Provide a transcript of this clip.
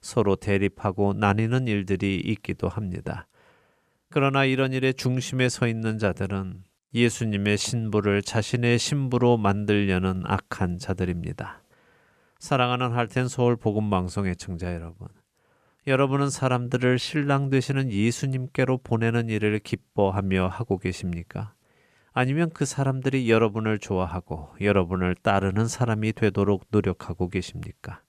서로 대립하고 나뉘는 일들이 있기도 합니다. 그러나 이런 일의 중심에 서 있는 자들은 예수님의 신부를 자신의 신부로 만들려는 악한 자들입니다. 사랑하는 할텐 서울 복음방송의 청자 여러분, 여러분은 사람들을 신랑 되시는 예수님께로 보내는 일을 기뻐하며 하고 계십니까? 아니면 그 사람들이 여러분을 좋아하고 여러분을 따르는 사람이 되도록 노력하고 계십니까?